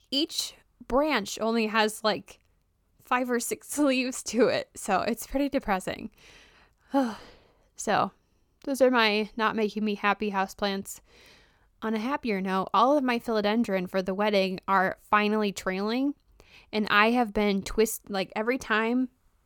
each branch only has like five or six leaves to it, so it's pretty depressing. So those are my not making me happy houseplants. On a happier note, all of my philodendron for the wedding are finally trailing, and I have been twist like every time